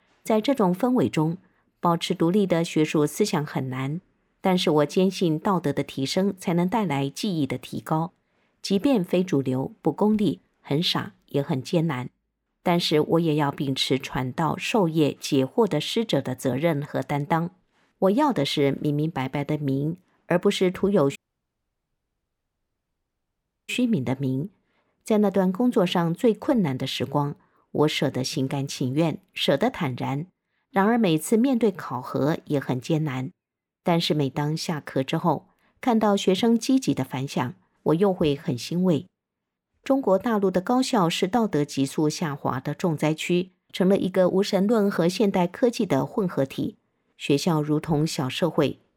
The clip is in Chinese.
在这种氛围中，保持独立的学术思想很难。但是我坚信，道德的提升才能带来技艺的提高。即便非主流、不功利、很傻，也很艰难。但是我也要秉持传道授业解惑的师者的责任和担当。我要的是明明白白的名，而不是徒有虚名的名。在那段工作上最困难的时光，我舍得心甘情愿，舍得坦然。然而每次面对考核也很艰难。但是每当下课之后。看到学生积极的反响，我又会很欣慰。中国大陆的高校是道德急速下滑的重灾区，成了一个无神论和现代科技的混合体。学校如同小社会